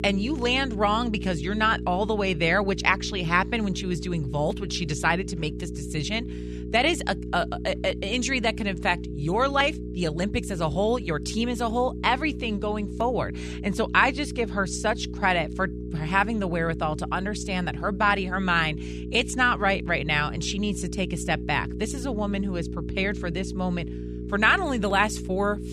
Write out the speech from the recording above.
and you land wrong because you're not all the way there, which actually happened when she was doing Vault, which she decided to make this decision. That is an injury that can affect your life, the Olympics as a whole, your team as a whole, everything going forward. And so I just give her such credit for, for having the wherewithal to understand that her body, her mind, it's not right right now, and she needs to take a step back. This is a woman who has prepared for this moment for not only the last four,